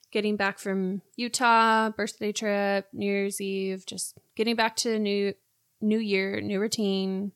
getting back from utah birthday trip new year's eve just getting back to new new year new routine